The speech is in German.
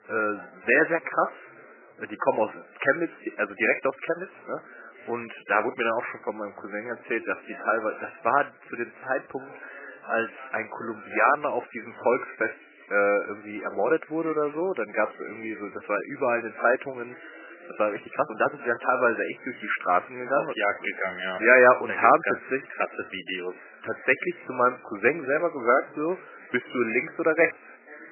sehr, sehr krass. Die kommen aus Chemnitz, die, also direkt aus Chemnitz, ne? und da wurde mir dann auch schon von meinem Cousin erzählt, dass die teilweise, das war zu dem Zeitpunkt, als ein Kolumbianer auf diesem Volksfest. Irgendwie ermordet wurde oder so. Dann gab es irgendwie so, das war überall in den Zeitungen, das war richtig krass. Und da sind die dann teilweise echt durch die Straßen gegangen. Auf Jagd gegangen, ja. Ja, ja, und da haben tatsächlich, krasse Videos, tatsächlich zu meinem Cousin selber gesagt: So, bist du links oder rechts?